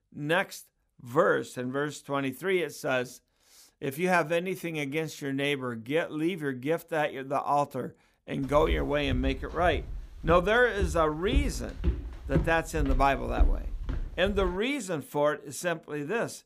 next verse in verse 23 it says if you have anything against your neighbor get leave your gift at the altar and go your way and make it right now there is a reason that that's in the bible that way and the reason for it is simply this